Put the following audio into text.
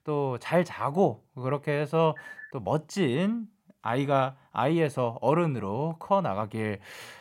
자고 그렇게 해서 또 멋진 아이가 아이에서 어른으로 커나가길